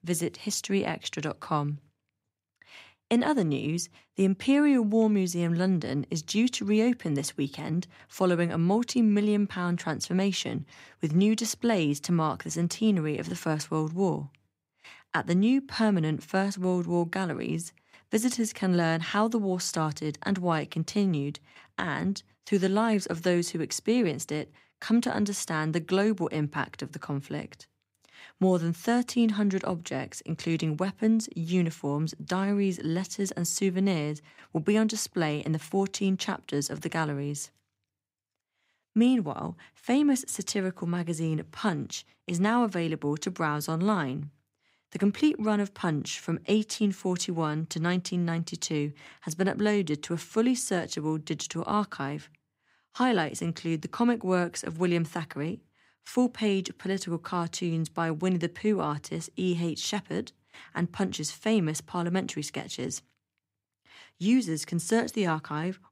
visit historyextra.com. In other news, the Imperial War Museum London is due to reopen this weekend following a multi million pound transformation with new displays to mark the centenary of the First World War. At the new permanent First World War galleries, visitors can learn how the war started and why it continued, and through the lives of those who experienced it, come to understand the global impact of the conflict. More than 1300 objects including weapons uniforms diaries letters and souvenirs will be on display in the 14 chapters of the galleries Meanwhile famous satirical magazine Punch is now available to browse online The complete run of Punch from 1841 to 1992 has been uploaded to a fully searchable digital archive Highlights include the comic works of William Thackeray Full page political cartoons by Winnie the Pooh artist E. H. Shepard, and Punch's famous parliamentary sketches. Users can search the archive